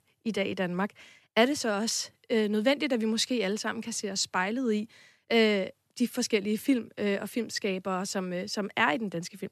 i dag i Danmark, er det så også øh, nødvendigt, at vi måske alle sammen kan se os spejlet i øh, de forskellige film og filmskabere, som, øh, som er i den danske